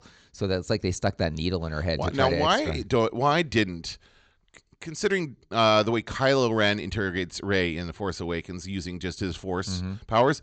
So that's like they stuck that needle in her head. Why, to now to why do, why didn't Considering uh, the way Kylo Ren interrogates Rey in The Force Awakens using just his Force mm-hmm. powers,